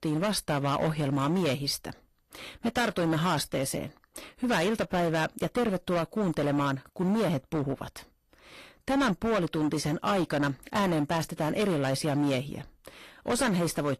vastaavaa ohjelmaa miehistä. Me tartuimme haasteeseen. Hyvää iltapäivää ja tervetuloa kuuntelemaan, kun miehet puhuvat. Tämän puolituntisen aikana ääneen päästetään erilaisia miehiä. Osan heistä voit